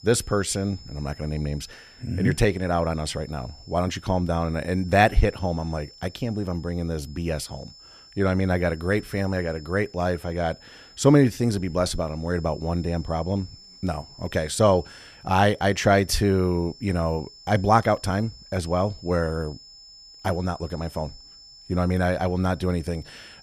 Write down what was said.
this person, and I'm not going to name names, mm-hmm. and you're taking it out on us right now. Why don't you calm down? And, and that hit home. I'm like, I can't believe I'm bringing this BS home. You know what I mean? I got a great family. I got a great life. I got so many things to be blessed about. I'm worried about one damn problem. No. Okay. So I, I try to, you know, I block out time as well where I will not look at my phone you know what i mean I, I will not do anything